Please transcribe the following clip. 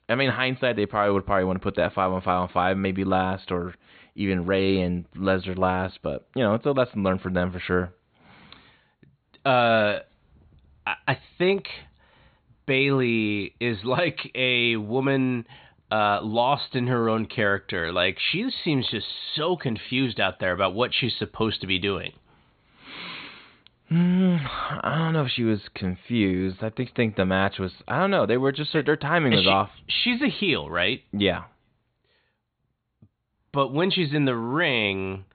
I mean hindsight they probably would probably want to put that five on five on five, maybe last, or even Ray and Lesnar last. But you know, it's a lesson learned for them for sure. Uh I think Bailey is like a woman. Uh, lost in her own character. Like, she seems just so confused out there about what she's supposed to be doing. Mm, I don't know if she was confused. I think, think the match was, I don't know. They were just, their, their timing and was she, off. She's a heel, right? Yeah. But when she's in the ring,